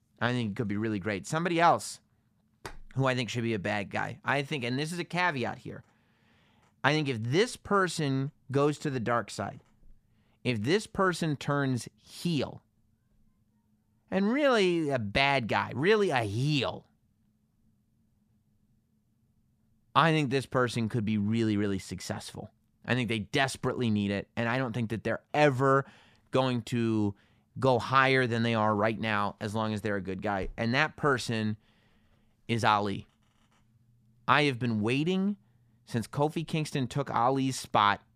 I think it could be really great. Somebody else who I think should be a bad guy, I think, and this is a caveat here. I think if this person goes to the dark side, if this person turns heel, and really a bad guy, really a heel, I think this person could be really, really successful. I think they desperately need it. And I don't think that they're ever going to go higher than they are right now as long as they are a good guy and that person is Ali I have been waiting since Kofi Kingston took Ali's spot